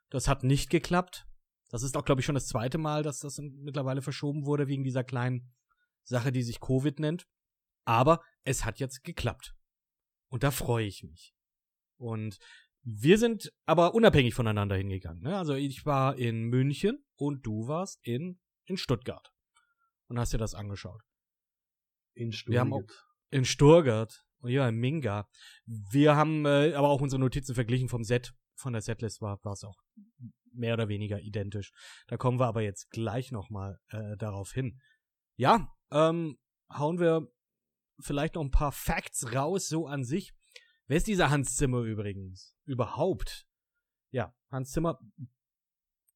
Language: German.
Das hat nicht geklappt. Das ist auch, glaube ich, schon das zweite Mal, dass das mittlerweile verschoben wurde, wegen dieser kleinen Sache, die sich Covid nennt. Aber es hat jetzt geklappt. Und da freue ich mich. Und wir sind aber unabhängig voneinander hingegangen. Ne? Also ich war in München und du warst in in Stuttgart. Und hast dir das angeschaut? Ja, in Stuttgart. Oh ja, in Minga. Wir haben äh, aber auch unsere Notizen verglichen vom Set, von der Setlist war es auch mehr oder weniger identisch. Da kommen wir aber jetzt gleich nochmal äh, darauf hin. Ja, ähm, hauen wir vielleicht noch ein paar Facts raus so an sich. Wer ist dieser Hans Zimmer übrigens überhaupt? Ja, Hans Zimmer,